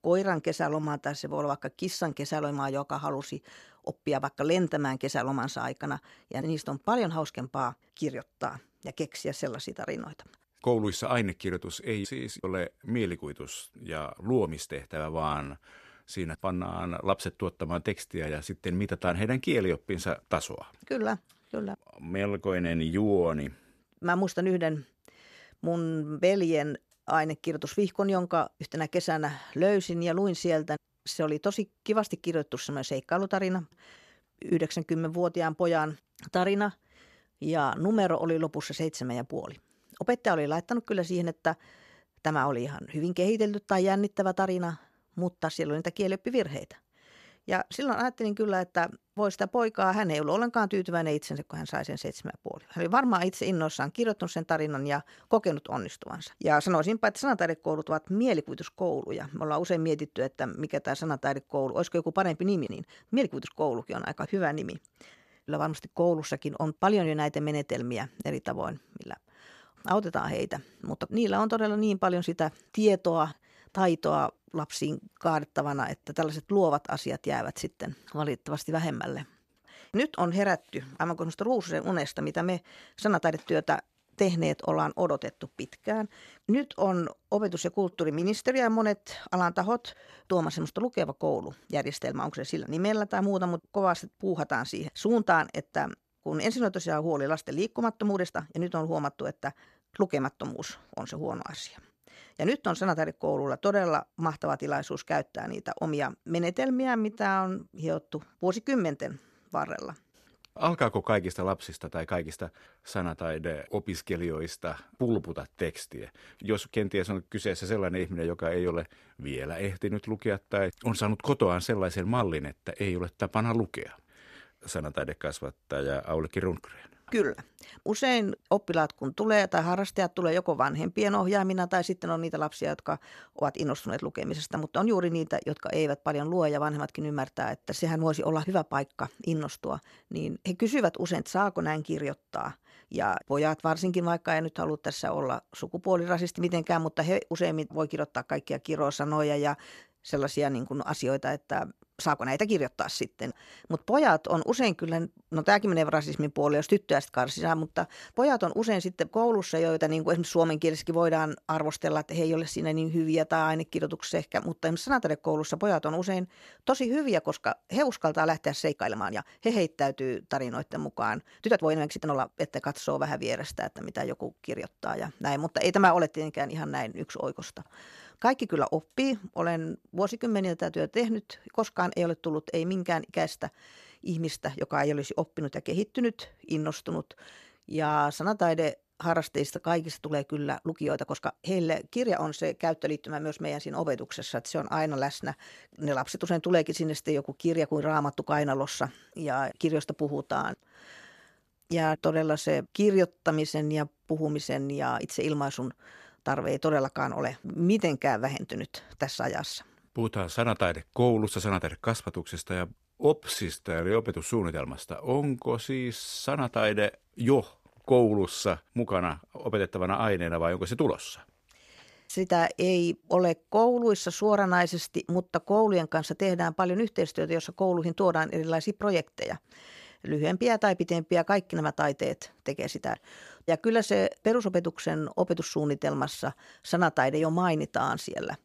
koiran kesäloma tai se voi olla vaikka kissan kesälomaa, joka halusi oppia vaikka lentämään kesälomansa aikana. Ja niistä on paljon hauskempaa kirjoittaa ja keksiä sellaisia tarinoita. Kouluissa ainekirjoitus ei siis ole mielikuitus ja luomistehtävä, vaan siinä pannaan lapset tuottamaan tekstiä ja sitten mitataan heidän kielioppinsa tasoa. Kyllä, kyllä. Melkoinen juoni. Mä muistan yhden mun veljen ainekirjoitusvihkon, jonka yhtenä kesänä löysin ja luin sieltä. Se oli tosi kivasti kirjoittu semmoinen seikkailutarina, 90-vuotiaan pojan tarina ja numero oli lopussa seitsemän puoli. Opettaja oli laittanut kyllä siihen, että tämä oli ihan hyvin kehitelty tai jännittävä tarina, mutta siellä oli niitä Ja silloin ajattelin kyllä, että voi sitä poikaa, hän ei ollut ollenkaan tyytyväinen itsensä, kun hän sai sen seitsemän puoli. Hän oli varmaan itse innoissaan kirjoittanut sen tarinan ja kokenut onnistuvansa. Ja sanoisinpa, että sanataidekoulut ovat mielikuvituskouluja. Me ollaan usein mietitty, että mikä tämä sanataidekoulu, olisiko joku parempi nimi, niin mielikuvituskoulukin on aika hyvä nimi. Kyllä varmasti koulussakin on paljon jo näitä menetelmiä eri tavoin, millä autetaan heitä. Mutta niillä on todella niin paljon sitä tietoa, taitoa lapsiin kaadettavana, että tällaiset luovat asiat jäävät sitten valitettavasti vähemmälle. Nyt on herätty aivan kuin unesta, mitä me työtä tehneet ollaan odotettu pitkään. Nyt on opetus- ja kulttuuriministeriö ja monet alan tahot tuomaan semmoista lukeva koulujärjestelmää, onko se sillä nimellä tai muuta, mutta kovasti puuhataan siihen suuntaan, että kun ensin on tosiaan huoli lasten liikkumattomuudesta ja nyt on huomattu, että lukemattomuus on se huono asia. Ja nyt on koululla todella mahtava tilaisuus käyttää niitä omia menetelmiä, mitä on hiottu vuosikymmenten varrella. Alkaako kaikista lapsista tai kaikista sanataide-opiskelijoista pulputa tekstiä? Jos kenties on kyseessä sellainen ihminen, joka ei ole vielä ehtinyt lukea tai on saanut kotoaan sellaisen mallin, että ei ole tapana lukea sanataidekasvattaja Aulikki Rundgren. Kyllä. Usein oppilaat kun tulee tai harrastajat tulee joko vanhempien ohjaamina tai sitten on niitä lapsia, jotka ovat innostuneet lukemisesta, mutta on juuri niitä, jotka eivät paljon lue ja vanhemmatkin ymmärtää, että sehän voisi olla hyvä paikka innostua. Niin he kysyvät usein, että saako näin kirjoittaa ja pojat varsinkin vaikka ja nyt halua tässä olla sukupuolirasisti mitenkään, mutta he useimmin voi kirjoittaa kaikkia kirosanoja ja sellaisia niin kuin asioita, että Saako näitä kirjoittaa sitten? Mutta pojat on usein kyllä, no tämäkin menee rasismin puolelle, jos tyttöä sitten karsisaa, mutta pojat on usein sitten koulussa, joita niinku esimerkiksi suomen kielessäkin voidaan arvostella, että he ei ole siinä niin hyviä tai ainakin ehkä, mutta esimerkiksi koulussa pojat on usein tosi hyviä, koska he uskaltaa lähteä seikkailemaan ja he heittäytyy tarinoiden mukaan. Tytöt voi enemmänkin sitten olla, että katsoo vähän vierestä, että mitä joku kirjoittaa ja näin, mutta ei tämä ole tietenkään ihan näin yksi oikosta. Kaikki kyllä oppii. Olen vuosikymmeniä tätä työtä tehnyt. Koskaan ei ole tullut ei minkään ikäistä ihmistä, joka ei olisi oppinut ja kehittynyt, innostunut. Ja sanataideharrasteista kaikista tulee kyllä lukijoita, koska heille kirja on se käyttöliittymä myös meidän siinä opetuksessa, se on aina läsnä. Ne lapset usein tuleekin sinne sitten joku kirja kuin Raamattu Kainalossa ja kirjoista puhutaan. Ja todella se kirjoittamisen ja puhumisen ja itseilmaisun tarve ei todellakaan ole mitenkään vähentynyt tässä ajassa. Puhutaan sanataidekoulusta, sanataidekasvatuksesta ja OPSista eli opetussuunnitelmasta. Onko siis sanataide jo koulussa mukana opetettavana aineena vai onko se tulossa? Sitä ei ole kouluissa suoranaisesti, mutta koulujen kanssa tehdään paljon yhteistyötä, jossa kouluihin tuodaan erilaisia projekteja lyhyempiä tai pitempiä, kaikki nämä taiteet tekee sitä. Ja kyllä se perusopetuksen opetussuunnitelmassa sanataide jo mainitaan siellä.